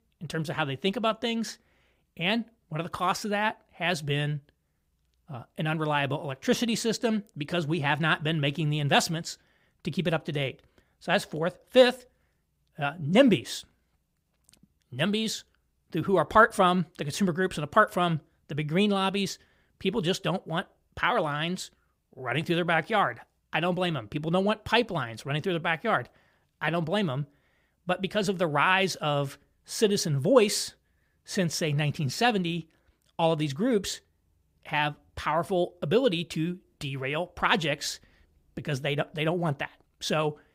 in terms of how they think about things and one of the costs of that has been uh, an unreliable electricity system because we have not been making the investments to keep it up to date. So that's fourth, fifth, uh, NIMBYs. NIMBYs the, who are apart from the consumer groups and apart from the big green lobbies. People just don't want power lines running through their backyard. I don't blame them. People don't want pipelines running through their backyard. I don't blame them. But because of the rise of citizen voice since, say, 1970, all of these groups have Powerful ability to derail projects because they don't they don't want that. So